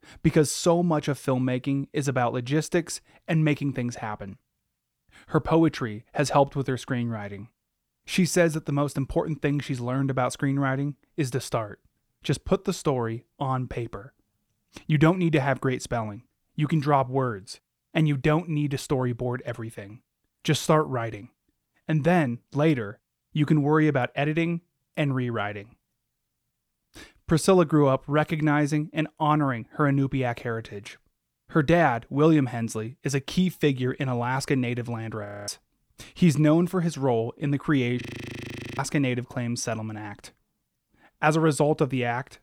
because so much of filmmaking is about logistics and making things happen. Her poetry has helped with her screenwriting. She says that the most important thing she's learned about screenwriting is to start. Just put the story on paper. You don't need to have great spelling, you can drop words, and you don't need to storyboard everything. Just start writing. And then, later, you can worry about editing and rewriting. Priscilla grew up recognizing and honoring her Inupiaq heritage. Her dad, William Hensley, is a key figure in Alaska Native land rights. He's known for his role in the creation Alaska Native Claims Settlement Act. As a result of the act,